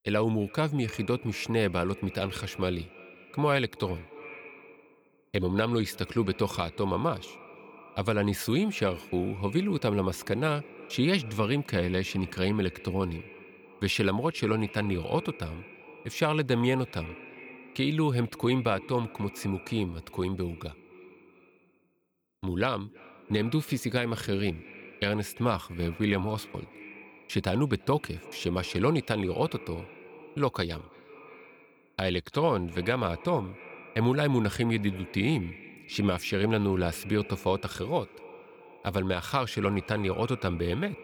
אלא הוא מורכב מיחידות משנה בעלות מטען חשמלי, כמו האלקטרון. הם אמנם לא הסתכלו בתוך האטום ממש, אבל הניסויים שערכו הובילו אותם למסקנה שיש דברים כאלה שנקראים אלקטרונים, ושלמרות שלא ניתן לראות אותם, אפשר לדמיין אותם, כאילו הם תקועים באטום כמו צימוקים התקועים בעוגה. מולם נעמדו פיזיקאים אחרים, ארנסט מאך וויליאם הוספולד, שטענו בתוקף שמה שלא ניתן לראות אותו, לא קיים. האלקטרון וגם האטום, הם אולי מונחים ידידותיים, שמאפשרים לנו להסביר תופעות אחרות, אבל מאחר שלא ניתן לראות אותם באמת,